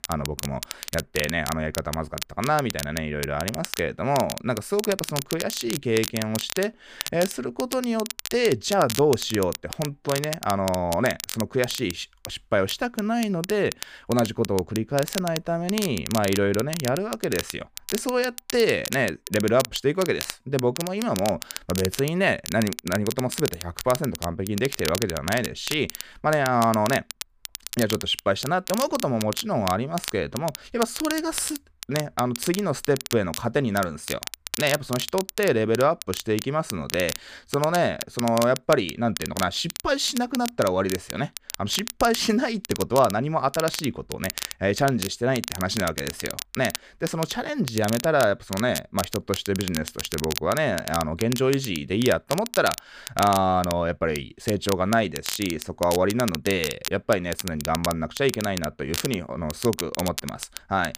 あの僕もやってねあのやり方まずかったかなみたいなねいろいろありますけれどもなんかすごくやっぱその悔しい経験をして、えー、することによってじゃあどうしようって本当にねあのー、ねその悔しいし失敗をしたくないので同じことを繰り返せないためにまあいろいろねやるわけですよ。で、そうやってね、レベルアップしていくわけです。で、僕も今も別にね、何,何事も全て100%完璧にできてるわけではないですし、まあね、あのね、いや、ちょっと失敗したなって思うことももちろんありますけれども、やっぱそれがす、ね、あの次のステップへの糧になるんですよ。ね、やっぱその人ってレベルアップしていきますので、そのね、そのやっぱり、なんていうのかな、失敗しなくなったら終わりですよね。あの、失敗しないってことは何も新しいことをね、えー、チャレンジしてないって話なわけですよ。ね。で、そのチャレンジやめたら、やっぱそのね、まあ人としてビジネスとして僕はね、あの、現状維持でいいやと思ったら、あ,あの、やっぱり成長がないですし、そこは終わりなので、やっぱりね、常に頑張んなくちゃいけないなというふうに、あの、すごく思ってます。はい